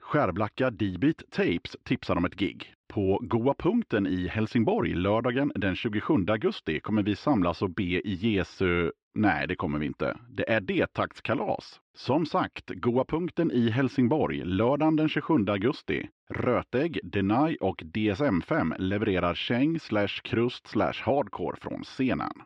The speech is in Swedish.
Skärblacka d Tapes tipsar om ett gig. På Goa Punkten i Helsingborg lördagen den 27 augusti kommer vi samlas och be i Jesu... Nej, det kommer vi inte. Det är det taktskalas. Som sagt, Goa Punkten i Helsingborg lördagen den 27 augusti. Rötägg, Denai och DSM5 levererar slash Krust slash Hardcore från scenen.